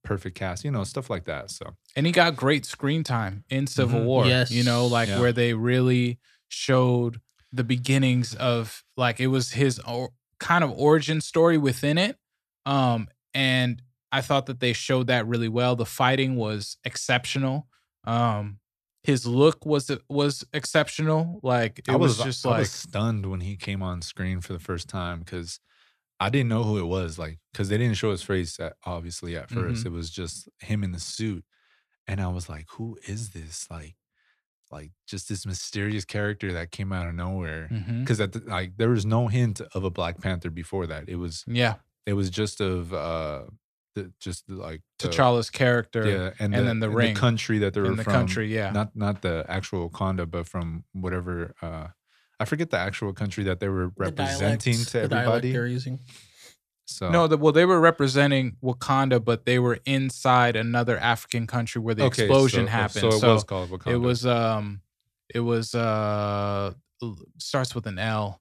perfect cast, you know, stuff like that. So and he got great screen time in Civil mm-hmm. War, yes. you know, like yeah. where they really showed the beginnings of like it was his or, kind of origin story within it um and i thought that they showed that really well the fighting was exceptional um his look was was exceptional like it I was, was just I like i was stunned when he came on screen for the first time cuz i didn't know who it was like cuz they didn't show his face at, obviously at first mm-hmm. it was just him in the suit and i was like who is this like like just this mysterious character that came out of nowhere because mm-hmm. the, like there was no hint of a black panther before that it was yeah it was just of uh the, just the, like t'challa's uh, character yeah, and, and the, then the, and ring. the country that they were in from. the country yeah not not the actual konda but from whatever uh i forget the actual country that they were representing the to everybody the they're using so No, the, well, they were representing Wakanda, but they were inside another African country where the okay, explosion so, happened. So it so was so called Wakanda. It was, um, it was, uh starts with an L.